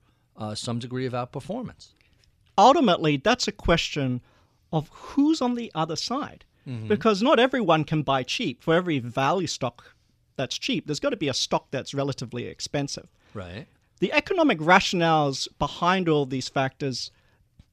uh, some degree of outperformance? Ultimately, that's a question of who's on the other side mm-hmm. because not everyone can buy cheap for every value stock that's cheap there's got to be a stock that's relatively expensive right the economic rationales behind all of these factors